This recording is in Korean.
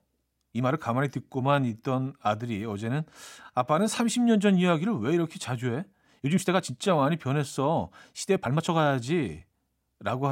이 말을 가만히 듣고만 있던 아들이 어제는 아빠는 30년 전 이야기를 왜 이렇게 자주 해? 요즘 시대가 진짜 많이 변했어 시대에 발맞춰 가야지 라고